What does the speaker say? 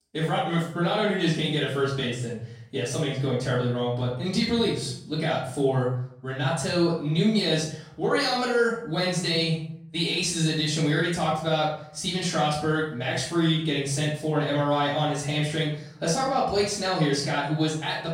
if, if Renato Nunez can't get a first base, then yeah, something's going terribly wrong. But in deeper leagues, look out for Renato Nunez. Worryometer Wednesday. The Aces edition. We already talked about Steven Strasberg, Max Freed getting sent for an MRI on his hamstring. Let's talk about Blake Snell here, Scott, who was at the